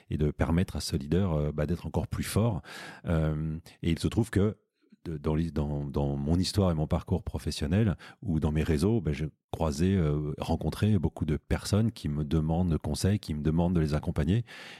et de permettre à ce leader euh, bah, d'être encore plus fort. Euh, et il se trouve que de, dans, les, dans, dans mon histoire et mon parcours professionnel ou dans mes réseaux, bah, j'ai croisé, euh, rencontré beaucoup de personnes qui me demandent de conseils, qui me demandent de les accompagner.